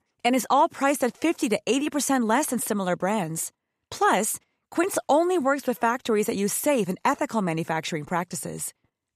And is all priced at fifty to eighty percent less than similar brands. Plus, Quince only works with factories that use safe and ethical manufacturing practices.